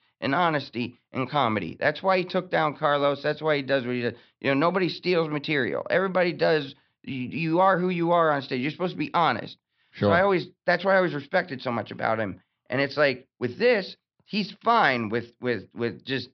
and honesty and comedy. That's why he took down Carlos. That's why he does what he does. You know, nobody steals material. Everybody does, you are who you are on stage. You're supposed to be honest. Sure. So I always—that's why I always respected so much about him. And it's like with this, he's fine with with with just